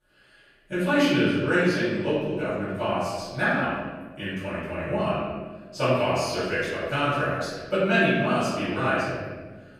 Inflation is raising local government costs now in 2021. Some costs are fixed by contracts, but many must be rising.